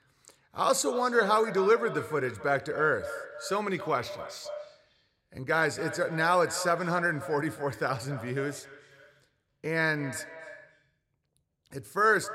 i also wonder how he delivered the footage back to earth so many questions and guys it's uh, now it's 744000 views and at first,